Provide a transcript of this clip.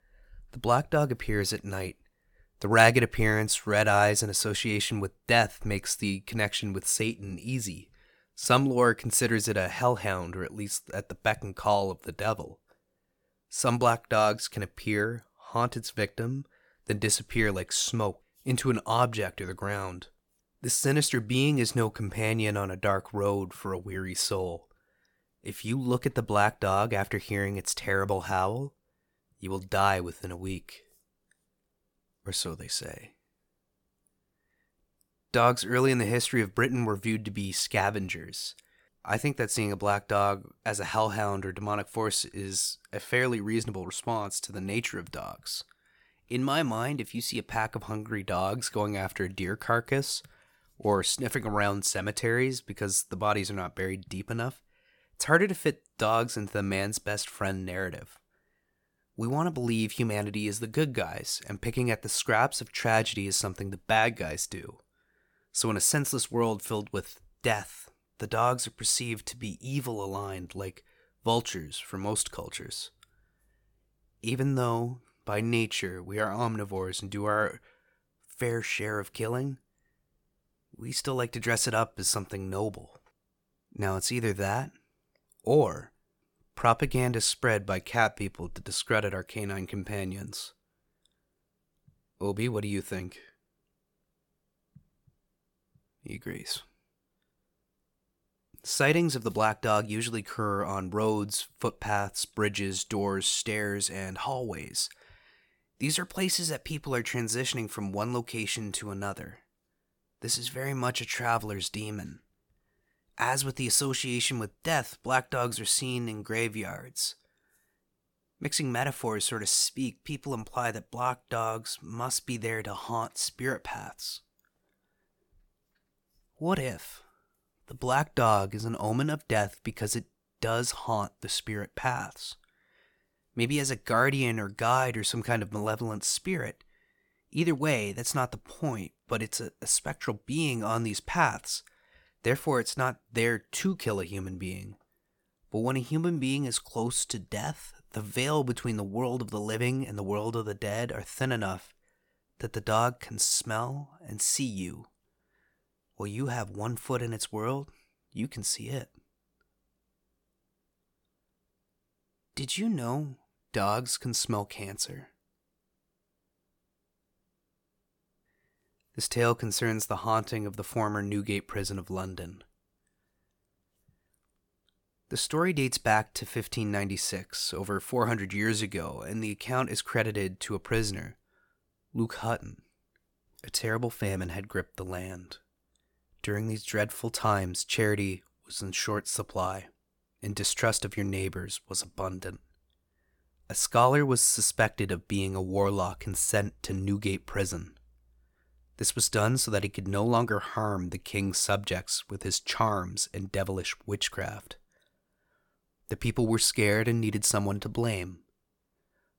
The Black Dog appears at night. The ragged appearance, red eyes, and association with death makes the connection with Satan easy. Some lore considers it a hellhound, or at least at the beck and call of the devil. Some black dogs can appear, haunt its victim, then disappear like smoke into an object or the ground. This sinister being is no companion on a dark road for a weary soul. If you look at the black dog after hearing its terrible howl, you will die within a week. Or so they say. Dogs early in the history of Britain were viewed to be scavengers. I think that seeing a black dog as a hellhound or demonic force is a fairly reasonable response to the nature of dogs. In my mind, if you see a pack of hungry dogs going after a deer carcass or sniffing around cemeteries because the bodies are not buried deep enough, it's harder to fit dogs into the man's best friend narrative. We want to believe humanity is the good guys, and picking at the scraps of tragedy is something the bad guys do. So, in a senseless world filled with death, the dogs are perceived to be evil aligned like vultures for most cultures. Even though, by nature, we are omnivores and do our fair share of killing, we still like to dress it up as something noble. Now, it's either that or. Propaganda spread by cat people to discredit our canine companions. Obi, what do you think? He agrees. Sightings of the black dog usually occur on roads, footpaths, bridges, doors, stairs, and hallways. These are places that people are transitioning from one location to another. This is very much a traveler's demon. As with the association with death, black dogs are seen in graveyards. Mixing metaphors, so to speak, people imply that black dogs must be there to haunt spirit paths. What if the black dog is an omen of death because it does haunt the spirit paths? Maybe as a guardian or guide or some kind of malevolent spirit. Either way, that's not the point, but it's a, a spectral being on these paths. Therefore, it's not there to kill a human being. But when a human being is close to death, the veil between the world of the living and the world of the dead are thin enough that the dog can smell and see you. While you have one foot in its world, you can see it. Did you know dogs can smell cancer? This tale concerns the haunting of the former Newgate Prison of London. The story dates back to 1596, over 400 years ago, and the account is credited to a prisoner, Luke Hutton. A terrible famine had gripped the land. During these dreadful times, charity was in short supply, and distrust of your neighbors was abundant. A scholar was suspected of being a warlock and sent to Newgate Prison. This was done so that he could no longer harm the king's subjects with his charms and devilish witchcraft the people were scared and needed someone to blame